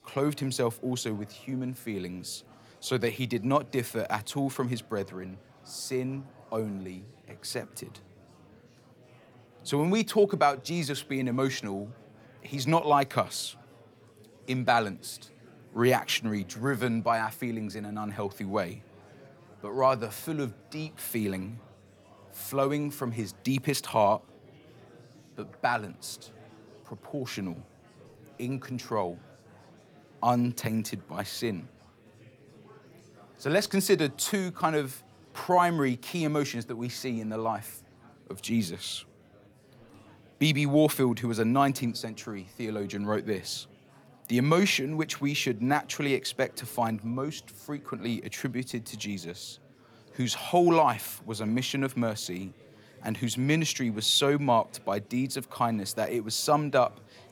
clothed himself also with human feelings, so that he did not differ at all from his brethren, sin only accepted. So, when we talk about Jesus being emotional, he's not like us imbalanced, reactionary, driven by our feelings in an unhealthy way. But rather full of deep feeling, flowing from his deepest heart, but balanced, proportional, in control, untainted by sin. So let's consider two kind of primary key emotions that we see in the life of Jesus. B.B. Warfield, who was a 19th century theologian, wrote this. The emotion which we should naturally expect to find most frequently attributed to Jesus whose whole life was a mission of mercy and whose ministry was so marked by deeds of kindness that it was summed up